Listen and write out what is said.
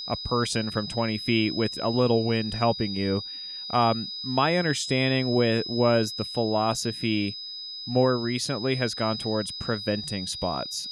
a person from 20 feet with a little wind helping you um, my understanding with was the philosophy more recently has gone towards preventing spots.